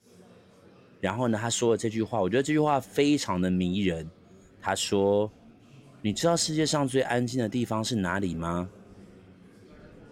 ，然后呢，他说了这句话，我觉得这句话非常的迷人。他说：“你知道世界上最安静的地方是哪里吗